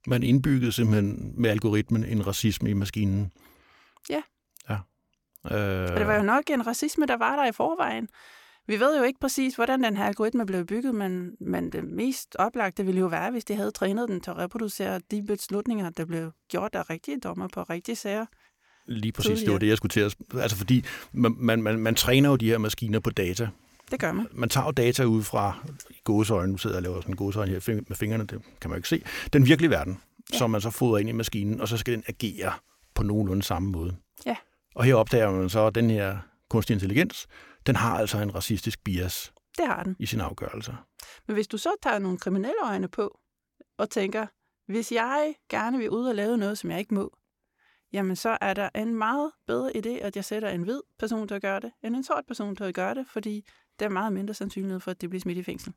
Man indbyggede simpelthen med algoritmen en racisme i maskinen. Ja. ja. Uh... Og det var jo nok en racisme, der var der i forvejen. Vi ved jo ikke præcis, hvordan den her algoritme blev bygget, men, men det mest oplagte ville jo være, hvis de havde trænet den til at reproducere de beslutninger, der blev gjort af rigtige dommer på rigtige sager. Lige præcis, tyder. det var det, jeg skulle til at spørge. Altså fordi, man, man, man, man træner jo de her maskiner på data. Det gør man. Man tager jo data ud fra gåseøjne. Du sidder og laver sådan en her med fingrene, det kan man jo ikke se. Den virkelige verden, ja. som man så fodrer ind i maskinen, og så skal den agere på nogenlunde samme måde. Ja. Og her opdager man så den her kunstig intelligens, den har altså en racistisk bias det har den. i sin afgørelse. Men hvis du så tager nogle kriminelle øjne på og tænker, hvis jeg gerne vil ud og lave noget, som jeg ikke må, jamen så er der en meget bedre idé, at jeg sætter en hvid person til at gøre det, end en sort person til at gøre det, fordi der er meget mindre sandsynlighed for, at det bliver smidt i fængsel.